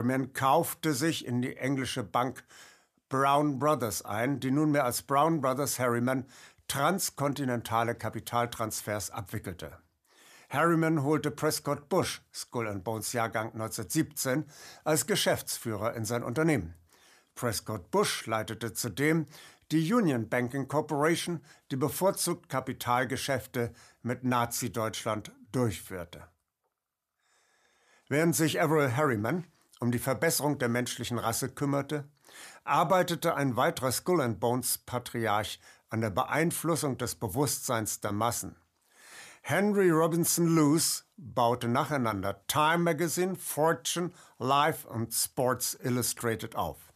kaufte sich in die englische Bank Brown Brothers ein, die nunmehr als Brown Brothers Harriman transkontinentale Kapitaltransfers abwickelte. Harriman holte Prescott Bush, Skull and Bones Jahrgang 1917, als Geschäftsführer in sein Unternehmen. Prescott Bush leitete zudem die Union Banking Corporation, die bevorzugt Kapitalgeschäfte mit Nazi-Deutschland durchführte. Während sich Averell Harriman um die Verbesserung der menschlichen Rasse kümmerte, arbeitete ein weiterer Skull and Bones Patriarch an der Beeinflussung des Bewusstseins der Massen. Henry Robinson Luce baute nacheinander Time, Magazine, Fortune, Life und Sports Illustrated auf.